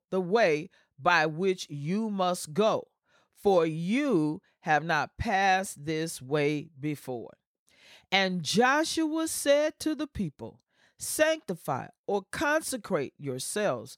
the way by which you must go, for you have not passed this way before. And Joshua said to the people, Sanctify or consecrate yourselves,